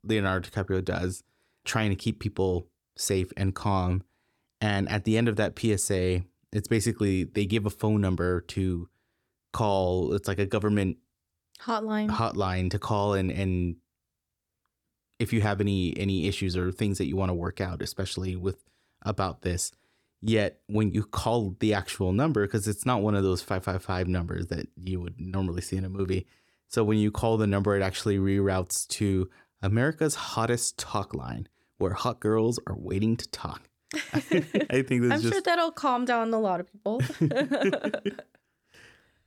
Leonardo DiCaprio does, trying to keep people safe and calm. And at the end of that PSA, it's basically they give a phone number to. Call it's like a government hotline hotline to call and and if you have any any issues or things that you want to work out especially with about this. Yet when you call the actual number, because it's not one of those five five five numbers that you would normally see in a movie. So when you call the number, it actually reroutes to America's hottest talk line, where hot girls are waiting to talk. I think this. I'm is just... sure that'll calm down a lot of people.